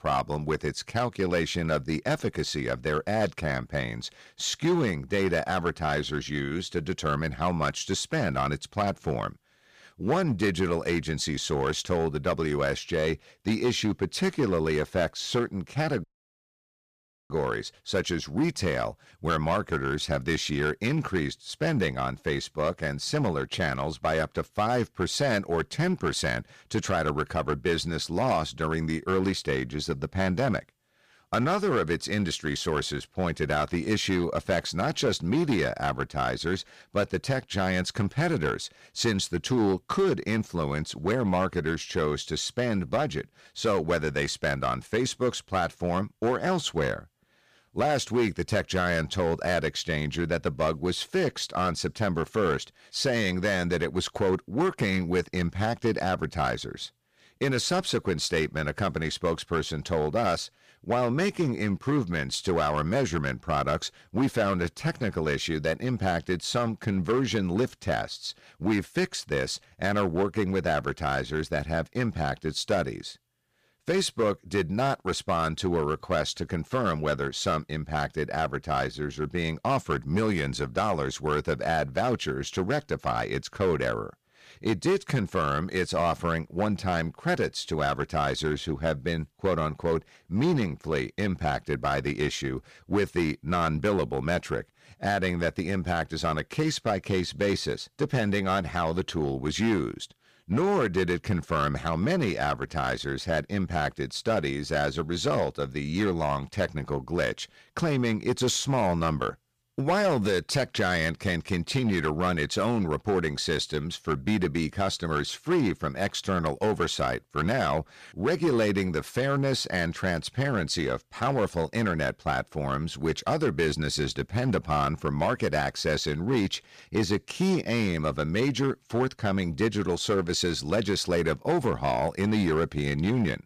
with its calculation of the efficacy of their ad campaigns, skewing data advertisers use to determine how much to spend on its platform. One digital agency source told the WSJ the issue particularly affects certain categories, such as retail, where marketers have this year increased spending on Facebook and similar channels by up to 5% or 10% to try to recover business loss during the early stages of the pandemic. Another of its industry sources pointed out the issue affects not just media advertisers, but the tech giant's competitors, since the tool could influence where marketers chose to spend budget, so whether they spend on Facebook's platform or elsewhere. Last week, the tech giant told AdExchanger that the bug was fixed on September 1st, saying then that it was, quote, "...working with impacted advertisers." In a subsequent statement, a company spokesperson told us, While making improvements to our measurement products, we found a technical issue that impacted some conversion lift tests. We've fixed this and are working with advertisers that have impacted studies. Facebook did not respond to a request to confirm whether some impacted advertisers are being offered millions of dollars worth of ad vouchers to rectify its code error. It did confirm its offering one time credits to advertisers who have been quote unquote meaningfully impacted by the issue with the non billable metric, adding that the impact is on a case by case basis depending on how the tool was used. Nor did it confirm how many advertisers had impacted studies as a result of the year long technical glitch, claiming it's a small number. While the tech giant can continue to run its own reporting systems for B2B customers free from external oversight, for now, regulating the fairness and transparency of powerful Internet platforms which other businesses depend upon for market access and reach is a key aim of a major forthcoming digital services legislative overhaul in the European Union.